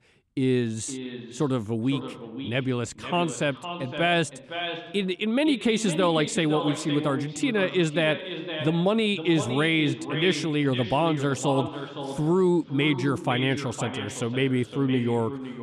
is sort of a weak, nebulous concept at best. In in many cases though, like say what we've seen with Argentina is that the money is raised initially or the bonds are sold through major financial centers, so maybe through New York